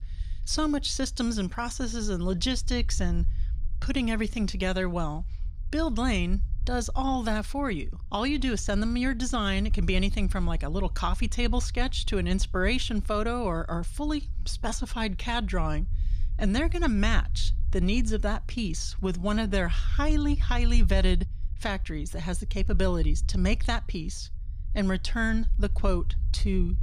so much systems and processes and logistics and putting everything together. Well, Build Lane does all that for you. All you do is send them your design. It can be anything from like a little coffee table sketch to an inspiration photo or, or fully specified CAD drawing. And they're going to match the needs of that piece with one of their highly, highly vetted factories that has the capabilities to make that piece and return the quote to